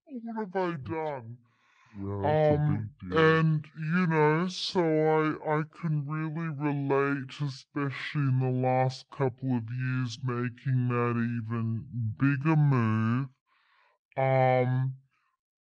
what have I done? Yeah, um, and, you know, so I, I can really relate, especially in the last couple of years, making that even bigger move. Um,